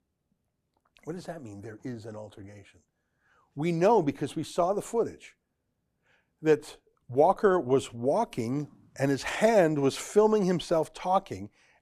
What does that mean? There is an altercation. We know because we saw the footage. That Walker was walking and his hand was filming himself talking,